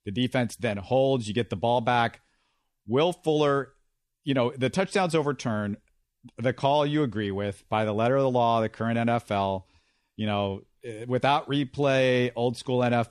The defense then holds. You get the ball back. Will Fuller, you know, the touchdowns overturn. The call you agree with by the letter of the law, the current NFL. You know, without replay, old school